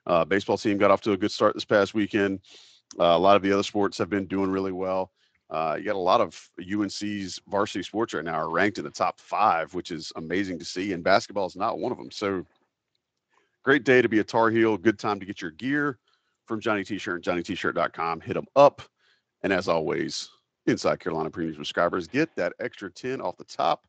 Uh, baseball team got off to a good start this past weekend. Uh, a lot of the other sports have been doing really well. Uh, you got a lot of UNC's varsity sports right now are ranked in the top five, which is amazing to see. And basketball is not one of them. So, great day to be a Tar Heel. Good time to get your gear from Johnny T-shirt and JohnnyTshirt.com. Hit them up. And as always, Inside Carolina Premium subscribers get that extra ten off the top.